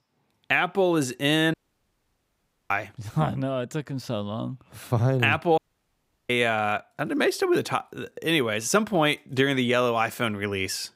Apple is in thigh. I know it took him so long. Finally. Apple Uh, I may still be the top. Anyways, at some point during the yellow iPhone release,